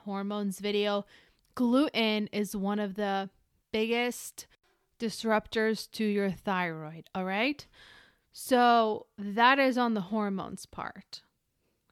hormones video, gluten is one of the biggest disruptors to your thyroid. All right. So, that is on the hormones part.